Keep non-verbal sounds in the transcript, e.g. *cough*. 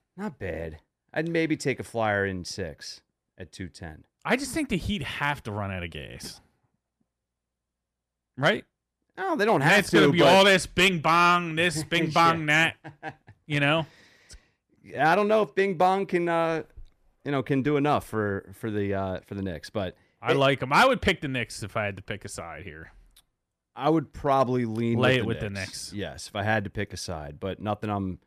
not bad. I'd maybe take a flyer in six at two ten. I just think the Heat have to run out of gas, right? Oh, well, they don't have it's gonna to. be but... All this Bing Bong, this *laughs* Bing Bong, *laughs* that. You know, I don't know if Bing Bong can, uh, you know, can do enough for for the uh, for the Knicks, but. It, I like them. I would pick the Knicks if I had to pick a side here. I would probably lean Lay with, it the, with Knicks. the Knicks. Yes, if I had to pick a side, but nothing I'm